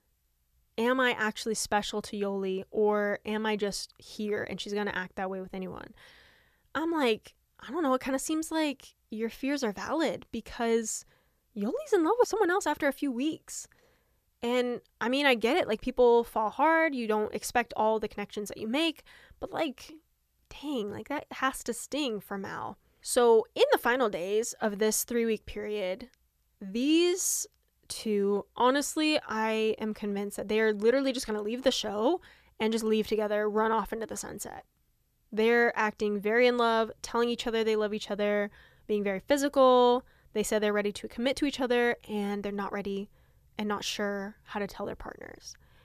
am i actually special to yoli or am i just here and she's going to act that way with anyone i'm like i don't know it kind of seems like your fears are valid because yoli's in love with someone else after a few weeks and i mean i get it like people fall hard you don't expect all the connections that you make but like dang like that has to sting for mal so in the final days of this 3 week period these to honestly i am convinced that they are literally just going to leave the show and just leave together run off into the sunset they're acting very in love telling each other they love each other being very physical they say they're ready to commit to each other and they're not ready and not sure how to tell their partners